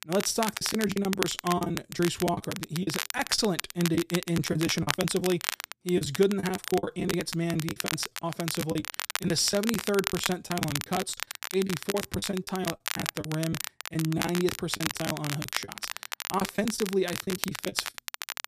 Now, let's talk the synergy numbers on Dries Walker. He is excellent in, in, in transition offensively. He is good in the half court and against man defense offensively, in the 73rd percentile on cuts, 84th percentile at the rim, and 90th percentile on hook shots. Offensively, I think he fits.